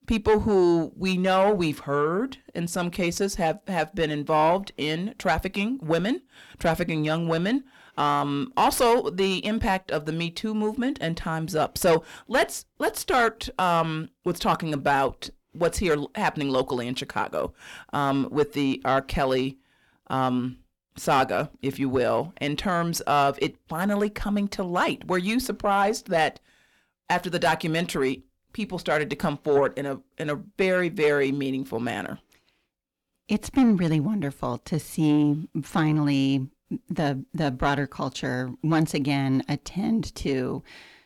people who we know we've heard in some cases have, have been involved in trafficking women, trafficking young women. Um, also, the impact of the Me Too movement and Times Up. So let's let's start um, with talking about what's here happening locally in Chicago um, with the R. Kelly um, saga, if you will, in terms of it finally coming to light. Were you surprised that? After the documentary, people started to come forward in a in a very very meaningful manner. It's been really wonderful to see finally the the broader culture once again attend to